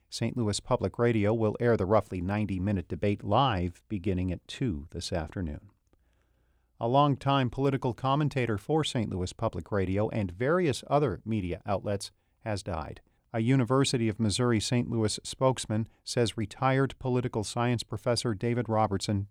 St. Louis Public Radio will air the roughly 90-minute debate live beginning at 2 this afternoon. A longtime political commentator for St. Louis Public Radio and various other media outlets has died. A University of Missouri St. Louis spokesman says retired political science professor David Robertson